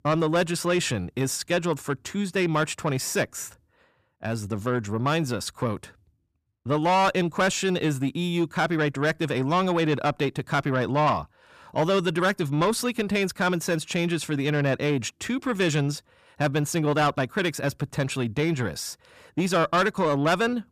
on the legislation is scheduled for tuesday march 26th as the verge reminds us quote the law in question is the eu copyright directive a long-awaited update to copyright law although the directive mostly contains common sense changes for the internet age two provisions have been singled out by critics as potentially dangerous. These are Article 11,